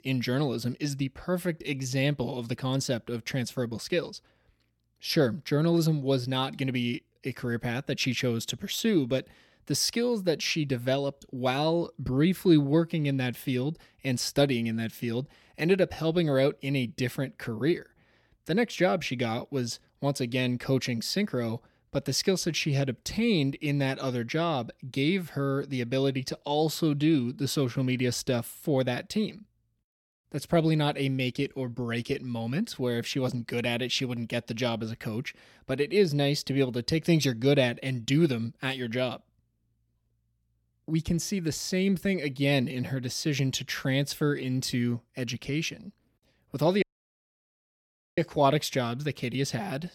in journalism is the perfect example of the concept of transferable skills. Sure, journalism was not going to be a career path that she chose to pursue, but. The skills that she developed while briefly working in that field and studying in that field ended up helping her out in a different career. The next job she got was once again coaching synchro, but the skills that she had obtained in that other job gave her the ability to also do the social media stuff for that team. That's probably not a make it or break it moment where if she wasn't good at it she wouldn't get the job as a coach, but it is nice to be able to take things you're good at and do them at your job. We can see the same thing again in her decision to transfer into education. With all the aquatics jobs that Katie has had,